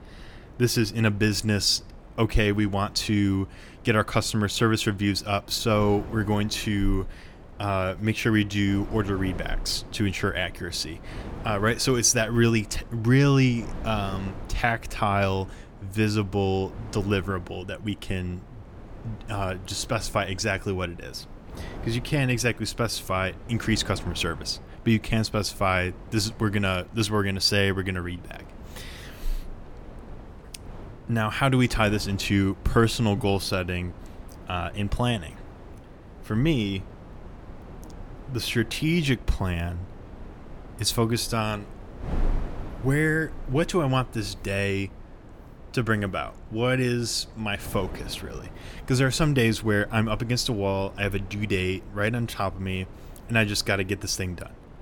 This is in a business. Okay, we want to get our customer service reviews up, so we're going to uh, make sure we do order readbacks to ensure accuracy. Uh, right, so it's that really, t- really um, tactile, visible, deliverable that we can uh, just specify exactly what it is, because you can't exactly specify increase customer service, but you can specify this. Is, we're gonna this. Is what we're gonna say we're gonna read back now how do we tie this into personal goal setting uh, in planning for me the strategic plan is focused on where what do i want this day to bring about what is my focus really because there are some days where i'm up against a wall i have a due date right on top of me and i just gotta get this thing done